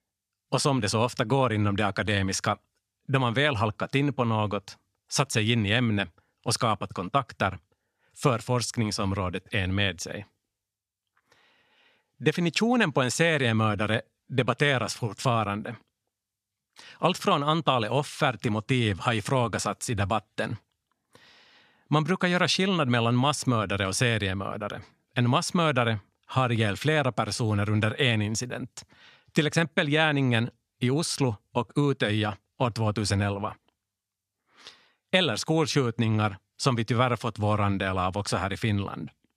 och som det så ofta går inom det akademiska, då de man väl halkat in på något, satt sig in i ämne och skapat kontakter för forskningsområdet en med sig. Definitionen på en seriemördare debatteras fortfarande. Allt från antalet offer till motiv har ifrågasatts i debatten. Man brukar göra skillnad mellan massmördare och seriemördare. En massmördare har gällt flera personer under en incident. Till exempel gärningen i Oslo och Utöya år 2011. Eller skolskjutningar som vi tyvärr fått vår del av också här i Finland.